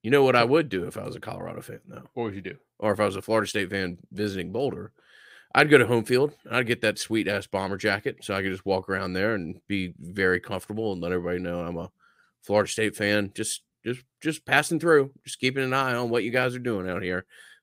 you know what i would do if i was a colorado fan though no. what would you do or if i was a florida state fan visiting boulder i'd go to homefield i'd get that sweet ass bomber jacket so i could just walk around there and be very comfortable and let everybody know i'm a florida state fan just just just passing through just keeping an eye on what you guys are doing out here